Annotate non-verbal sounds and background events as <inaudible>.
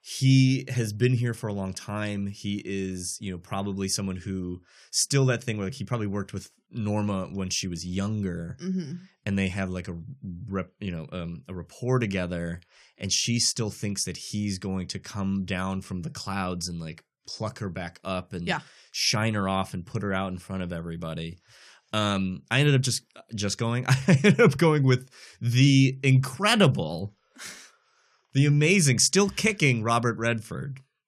he has been here for a long time. He is, you know, probably someone who still that thing where he probably worked with Norma when she was younger, Mm -hmm. and they have like a you know um, a rapport together. And she still thinks that he's going to come down from the clouds and like pluck her back up and shine her off and put her out in front of everybody. Um, I ended up just just going. <laughs> I ended up going with the incredible. The amazing, still kicking Robert Redford.